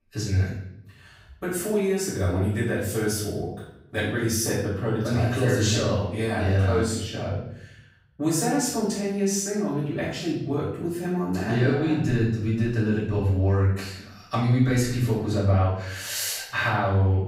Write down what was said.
isn't it but four years ago when he did that first walk, that really set the prototype. When he closed the show. Yeah, he yeah. closed the show. Was that a spontaneous thing or had you actually worked with him on that? Yeah, we had- did. We did a little bit of work. I mean, we basically focused about how